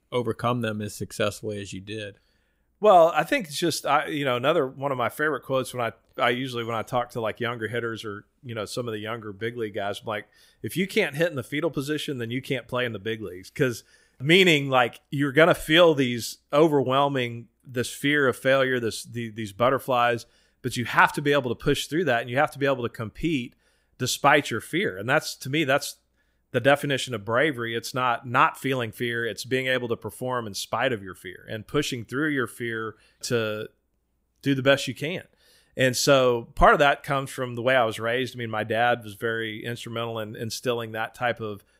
overcome them as successfully as you did well I think it's just I you know another one of my favorite quotes when I I usually when I talk to like younger hitters or you know some of the younger big league guys, I'm like if you can't hit in the fetal position, then you can't play in the big leagues. Because meaning like you're gonna feel these overwhelming this fear of failure, this the, these butterflies. But you have to be able to push through that, and you have to be able to compete despite your fear. And that's to me, that's the definition of bravery. It's not not feeling fear. It's being able to perform in spite of your fear and pushing through your fear to do the best you can. And so, part of that comes from the way I was raised. I mean, my dad was very instrumental in instilling that type of